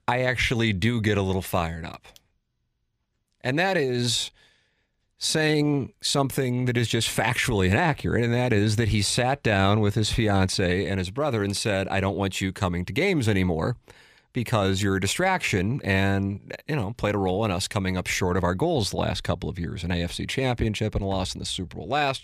I actually do get a little fired up, and that is saying something that is just factually inaccurate, and that is that he sat down with his fiance and his brother and said, I don't want you coming to games anymore. Because you're a distraction, and you know played a role in us coming up short of our goals the last couple of years—an AFC Championship and a loss in the Super Bowl last